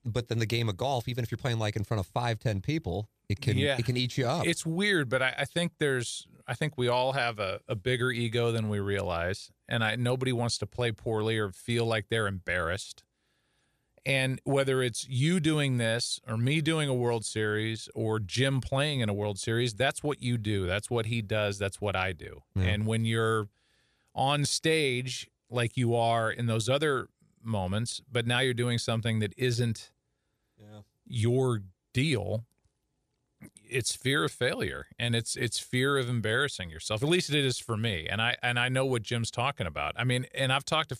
but then the game of golf, even if you're playing like in front of five, 10 people, it can yeah. it can eat you up. It's weird, but I, I think there's I think we all have a, a bigger ego than we realize. And I nobody wants to play poorly or feel like they're embarrassed. And whether it's you doing this or me doing a World Series or Jim playing in a World Series, that's what you do, that's what he does, that's what I do. Yeah. And when you're on stage like you are in those other moments, but now you're doing something that isn't yeah. your deal, it's fear of failure. And it's it's fear of embarrassing yourself. At least it is for me. And I and I know what Jim's talking about. I mean, and I've talked to